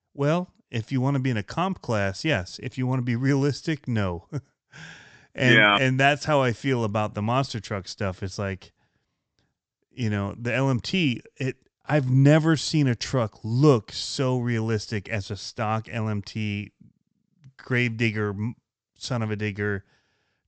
well, if you want to be in a comp class, yes. If you want to be realistic, no. And, yeah. and that's how I feel about the monster truck stuff. It's like, you know, the LMT. It I've never seen a truck look so realistic as a stock LMT grave digger, son of a digger.